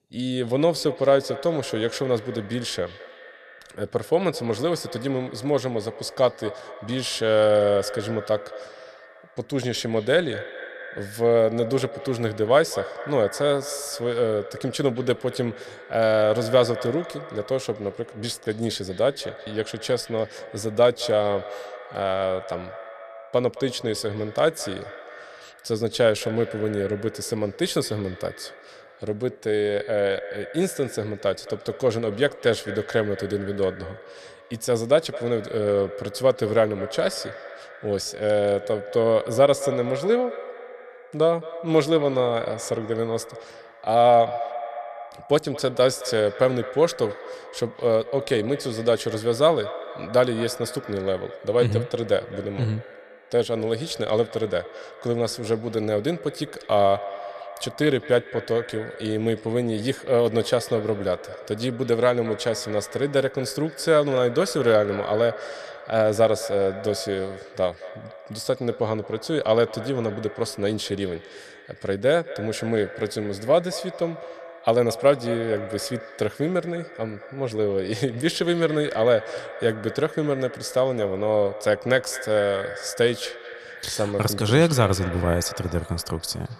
І воно все опирається в тому, що якщо в нас буде більше перформансу, можливості, тоді ми зможемо запускати більш, скажімо так, потужніші моделі в не дуже потужних девайсах. Ну а це таким чином буде потім розв'язувати руки для того, щоб, наприклад, більш складніші задачі. І, якщо чесно, задача там, паноптичної сегментації. Це означає, що ми повинні робити семантичну сегментацію, робити е, е, інстант сегментацію, тобто кожен об'єкт теж відокремлювати один від одного. І ця задача повинна е, працювати в реальному часі. Ось. Е, тобто, зараз це неможливо, да, можливо, на 40 90 а потім це дасть певний поштовх, щоб е, окей, ми цю задачу розв'язали. Далі є наступний левел. Давайте mm-hmm. в 3D будемо. Mm-hmm. Теж аналогічне, але в 3D. Коли в нас вже буде не один потік, а 4-5 потоків, і ми повинні їх одночасно обробляти. Тоді буде в реальному часі у нас 3D-реконструкція, ну досі в реальному, але зараз досі, да, достатньо непогано працює, але тоді вона буде просто на інший рівень пройде, тому що ми працюємо з 2D-світом. Але насправді, якби світ трьохвимірний, а можливо, і більше вимірний. Але якби трьохвимірне представлення, воно це як next stage. саме розкажи, як зараз відбувається 3 d реконструкція